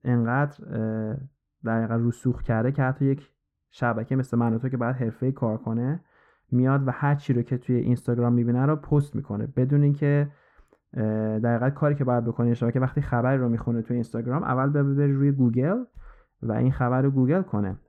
انقدر در حقیقت رسوخ کرده که حتی یک شبکه مثل من تو که بعد حرفه کار کنه میاد و هر چی رو که توی اینستاگرام میبینه رو پست میکنه بدون اینکه واقع کاری که باید بکنی شما که وقتی خبر رو میخونه تو اینستاگرام اول ببره روی گوگل و این خبر رو گوگل کنه